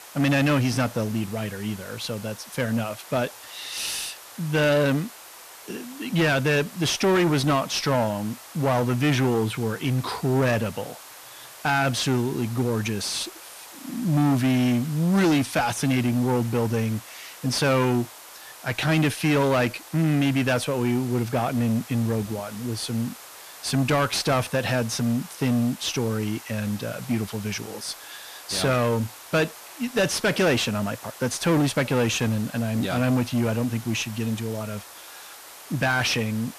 I mean, I know he's not the lead writer either, so that's fair enough, but the yeah, the the story was not strong while the visuals were incredible. Absolutely gorgeous movie, really fascinating world building. And so I kind of feel like maybe that's what we would have gotten in, in Rogue One was some, some dark stuff that had some thin story and uh, beautiful visuals. Yeah. So, but that's speculation on my part. That's totally speculation. And, and I'm, yeah. and I'm with you. I don't think we should get into a lot of bashing